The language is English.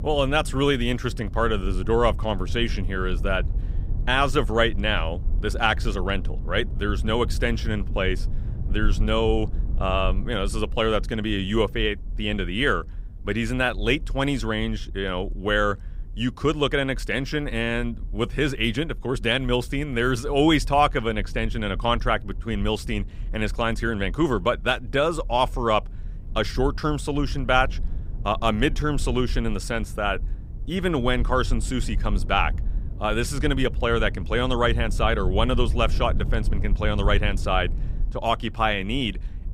Well, and that's really the interesting part of the Zadorov conversation here is that as of right now, this acts as a rental, right? There's no extension in place. There's no, um, you know, this is a player that's going to be a UFA at the end of the year, but he's in that late 20s range, you know, where you could look at an extension. And with his agent, of course, Dan Milstein, there's always talk of an extension and a contract between Milstein and his clients here in Vancouver, but that does offer up a short term solution batch. Uh, a midterm solution, in the sense that even when Carson Soucy comes back, uh, this is going to be a player that can play on the right hand side, or one of those left shot defensemen can play on the right hand side to occupy a need.